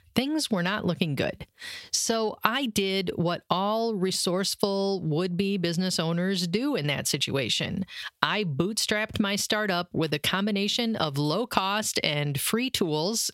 Things were not looking good. So, I did what all resourceful, would be business owners do in that situation. I bootstrapped my startup with a combination of low cost and free tools,